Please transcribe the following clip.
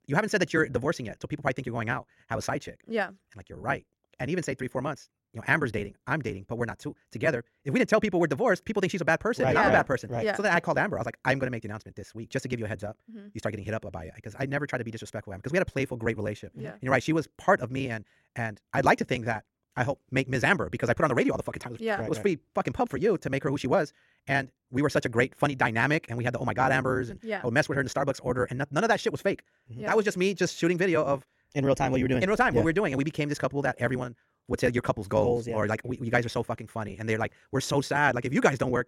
you haven't said that you're divorcing yet, so people probably think you're going out, have a side chick. Yeah, and like you're right, and even say three, four months, you know, Amber's dating, I'm dating, but we're not too, together. If we didn't tell people we're divorced, people think she's a bad person right. and yeah. I'm right. a bad person. Right. Yeah. So that I called Amber, I was like, I'm going to make the announcement this week, just to give you a heads up. Mm-hmm. You start getting hit up by it because I never tried to be disrespectful, with Amber, because we had a playful, great relationship. Mm-hmm. Yeah. And you're right, she was part of me, and and I'd like to think that. I hope make Ms Amber because I put her on the radio all the fucking time. It was, yeah. right, it was right. free fucking pub for you to make her who she was and we were such a great funny dynamic and we had the oh my god Ambers and yeah. I would mess with her in the Starbucks order and not, none of that shit was fake. Mm-hmm. Yeah. That was just me just shooting video of in real time what you were doing. In real time yeah. what we were doing and we became this couple that everyone would say your couple's goals, goals yeah. or like we, you guys are so fucking funny and they're like we're so sad like if you guys don't work